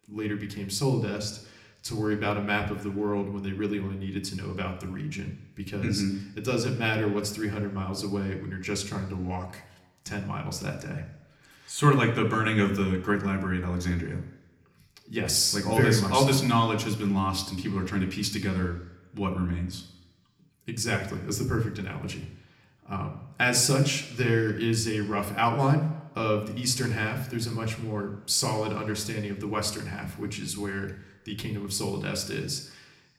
later became Solidest to worry about a map of the world when they really only needed to know about the region. Because mm-hmm. it doesn't matter what's 300 miles away when you're just trying to walk 10 miles that day. Sort of like the burning of the Great Library at Alexandria. Yes, like all very this, much all so. this knowledge has been lost, and people are trying to piece together what remains. Exactly, that's the perfect analogy. Um, as such, there is a rough outline of the eastern half. There's a much more solid understanding of the western half, which is where the kingdom of Solodest is.